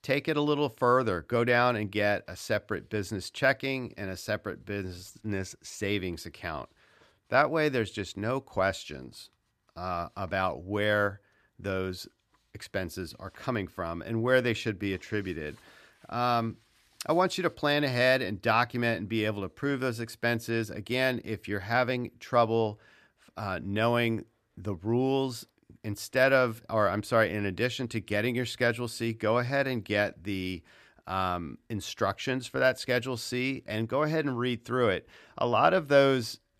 take it a little further. Go down and get a separate business checking and a separate business savings account. That way, there's just no questions uh, about where those. Expenses are coming from and where they should be attributed. Um, I want you to plan ahead and document and be able to prove those expenses. Again, if you're having trouble uh, knowing the rules, instead of, or I'm sorry, in addition to getting your Schedule C, go ahead and get the um, instructions for that Schedule C and go ahead and read through it. A lot of those.